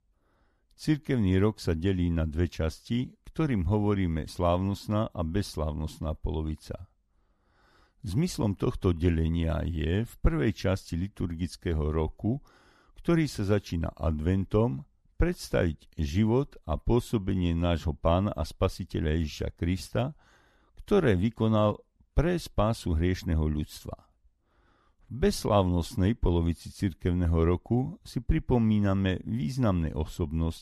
Cirkevný rok sa delí na dve časti, ktorým hovoríme slávnostná a bezslávnostná polovica – Zmyslom tohto delenia je v prvej časti liturgického roku, ktorý sa začína adventom, predstaviť život a pôsobenie nášho pána a spasiteľa Ježiša Krista, ktoré vykonal pre spásu hriešného ľudstva. V bezslavnostnej polovici cirkevného roku si pripomíname významné